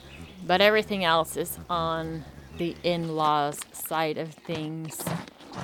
But everything else is on the in-laws' side of things.